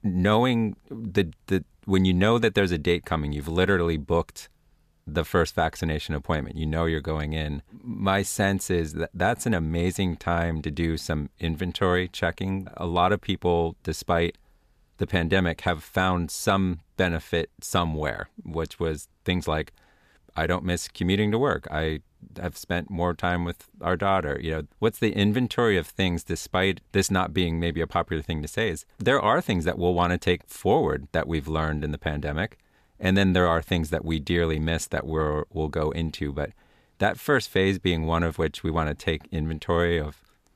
knowing that the, when you know that there's a date coming, you've literally booked the first vaccination appointment. You know you're going in. My sense is that that's an amazing time to do some inventory checking. A lot of people, despite the pandemic have found some benefit somewhere which was things like i don't miss commuting to work i have spent more time with our daughter you know what's the inventory of things despite this not being maybe a popular thing to say is there are things that we'll want to take forward that we've learned in the pandemic and then there are things that we dearly miss that we're, we'll go into but that first phase being one of which we want to take inventory of